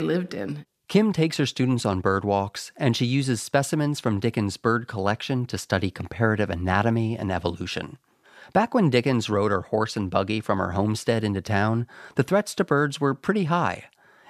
lived in. Kim takes her students on bird walks, and she uses specimens from Dickens' bird collection to study comparative anatomy and evolution. Back when Dickens rode her horse and buggy from her homestead into town, the threats to birds were pretty high.